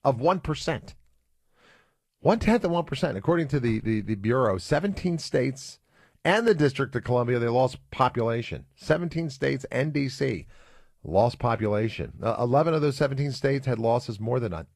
of one percent. One-tenth of 1%. One According to the, the the Bureau, 17 states and the District of Columbia, they lost population. 17 states and D.C. lost population. Uh, 11 of those 17 states had losses more than a,